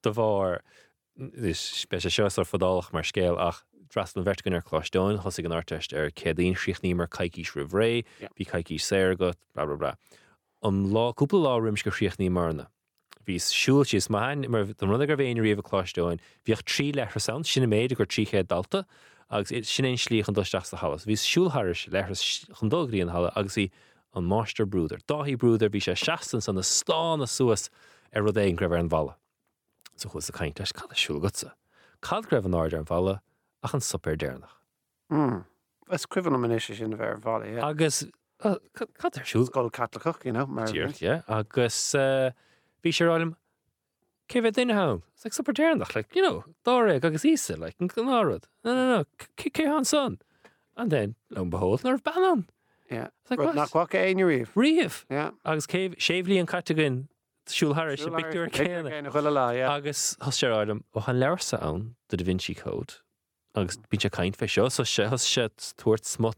war. Dus, speciale show is voor de oog, maar schaal, ach, het was een vertrek ik er een kijk eens Rivrei, wie Sergot, bla Een koepel Laurimschik, in een rivier Klaus Doorn, wie had Tri, leggers aan, Chine een was en zo, en zo, en zo, en zo, en en en en zo hoest de is kalt schuldig zo kalt gewoon naar de ach super om een isje in de valle ja is kat er schuldig aan kat lekkert je ja aag is super like like no no no and behold ja is een ja Shul Harris a Victor Kane Agus Hoster Adam o han Larsa on the Da Vinci code Agus mm. bicha kind for sure so she has shit towards